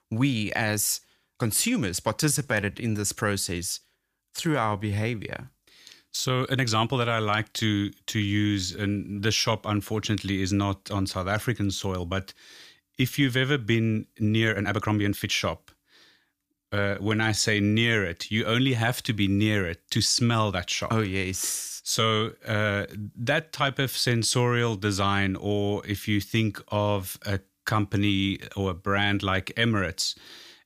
we as consumers participate in this process through our behavior? So, an example that I like to, to use, and the shop unfortunately is not on South African soil, but if you've ever been near an Abercrombie and Fit shop, uh, when I say near it, you only have to be near it to smell that shock. Oh, yes. So, uh, that type of sensorial design, or if you think of a company or a brand like Emirates,